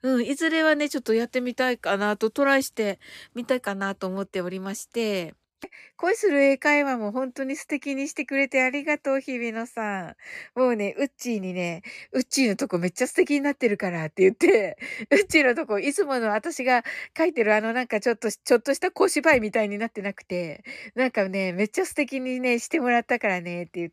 うん、いずれはね、ちょっとやってみたいかなと、トライしてみたいかなと思っておりまして、恋する英会話も本当に素敵にしてくれてありがとう、日々野さん。もうね、ウッチーにね、ウッチーのとこめっちゃ素敵になってるからって言って、ウッチーのとこいつもの私が書いてるあのなんかちょっとちょっとした小芝居みたいになってなくて、なんかね、めっちゃ素敵にね、してもらったからねって言